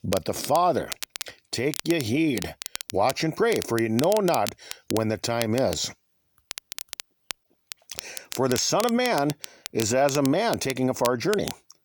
but the Father. Take ye heed, watch and pray, for ye know not when the time is. For the Son of Man is as a man taking a far journey,